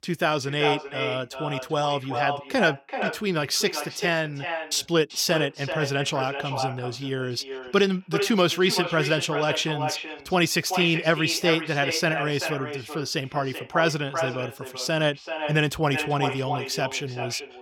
2008 uh, 2012 you had kind of between like 6 to 10 split senate and presidential outcomes in those years but in the two most recent presidential elections 2016 every state that had a senate race voted for the same party for president as they voted for for senate and then in 2020, the only exception was